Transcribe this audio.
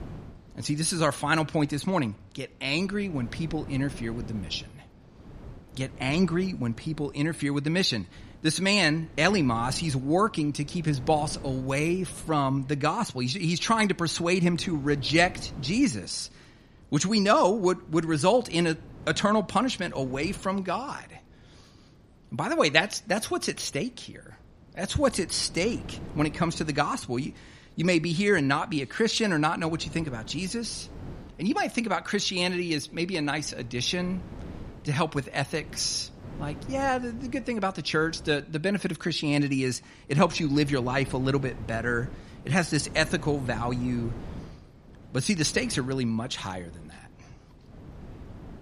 And see, this is our final point this morning. Get angry when people interfere with the mission. Get angry when people interfere with the mission. This man, Elymas, he's working to keep his boss away from the gospel. He's, he's trying to persuade him to reject Jesus, which we know would would result in a, eternal punishment away from God. And by the way, that's that's what's at stake here. That's what's at stake when it comes to the gospel. You you may be here and not be a Christian or not know what you think about Jesus, and you might think about Christianity as maybe a nice addition to help with ethics. Like, yeah, the, the good thing about the church, the, the benefit of Christianity is it helps you live your life a little bit better. It has this ethical value. But see, the stakes are really much higher than that.